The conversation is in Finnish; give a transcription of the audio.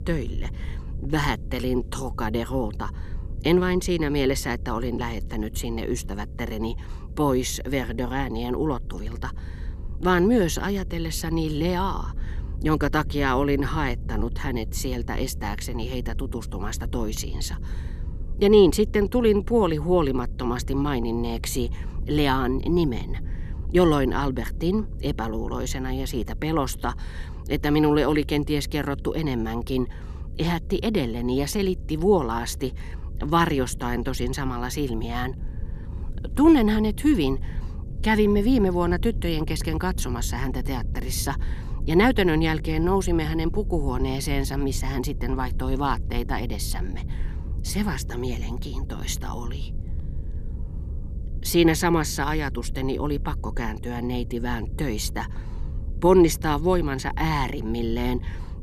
töille, vähättelin trokaderoota. En vain siinä mielessä, että olin lähettänyt sinne ystävättäreni pois Verderäänien ulottuvilta, vaan myös ajatellessani Leaa, jonka takia olin haettanut hänet sieltä estääkseni heitä tutustumasta toisiinsa. Ja niin sitten tulin puoli huolimattomasti maininneeksi Lean nimen, jolloin Albertin epäluuloisena ja siitä pelosta, että minulle oli kenties kerrottu enemmänkin, ehätti edelleni ja selitti vuolaasti, varjostaen tosin samalla silmiään. Tunnen hänet hyvin. Kävimme viime vuonna tyttöjen kesken katsomassa häntä teatterissa – ja näytön jälkeen nousimme hänen pukuhuoneeseensa, missä hän sitten vaihtoi vaatteita edessämme. Se vasta mielenkiintoista oli. Siinä samassa ajatusteni oli pakko kääntyä neitivään töistä, ponnistaa voimansa äärimmilleen,